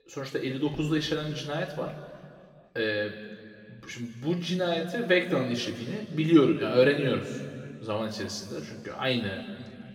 sonuçta 59'da işlenen bir cinayet var. Ee, şimdi bu cinayeti Wakna'nın işlediğini biliyoruz, yani öğreniyoruz zaman içerisinde. Çünkü aynı